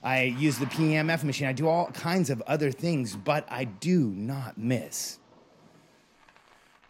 I use the pmf machine i do all kinds of other things but i do not miss